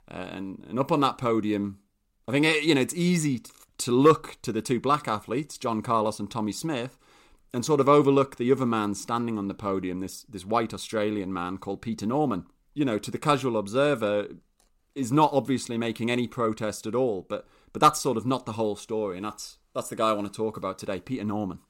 uh, and, and up on that podium, I think you know it's easy. To, to look to the two black athletes, John Carlos and Tommy Smith, and sort of overlook the other man standing on the podium, this this white Australian man called Peter Norman. You know, to the casual observer, is not obviously making any protest at all. But but that's sort of not the whole story, and that's that's the guy I want to talk about today, Peter Norman.